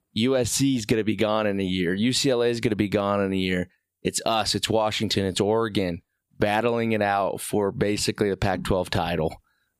USC is going to be gone in a year. UCLA is going to be gone in a year. It's us, it's Washington, it's Oregon battling it out for basically the Pac-12 title.